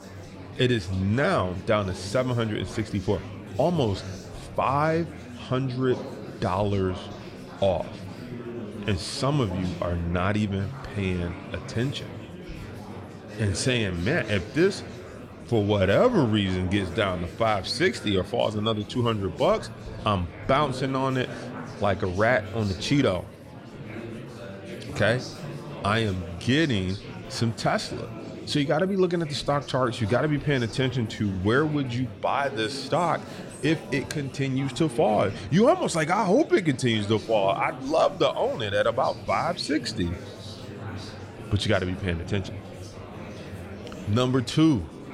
it is now down to 764 almost $500 off. And some of you are not even paying attention and saying, Man, if this for whatever reason gets down to 560 or falls another 200 bucks, I'm bouncing on it like a rat on a Cheeto. Okay? I am getting some Tesla. So you got to be looking at the stock charts. You got to be paying attention to where would you buy this stock if it continues to fall? You almost like I hope it continues to fall. I'd love to own it at about 560. But you got to be paying attention. Number 2,